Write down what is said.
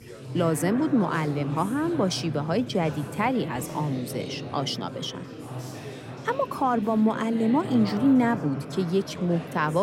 لازم بود معلم ها هم با شیوه های جدیدتری از آموزش آشنا بشن. اما کار با معلم ها اینجوری نبود که یک محتوا